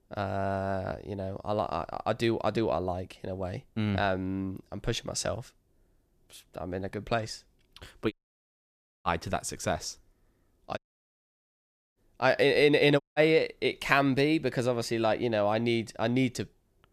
Uh, you know I, I I do I do what I like in a way. Mm. Um, I'm pushing myself. I'm in a good place. But your tied to that success. I I in in a way it it can be because obviously like you know I need I need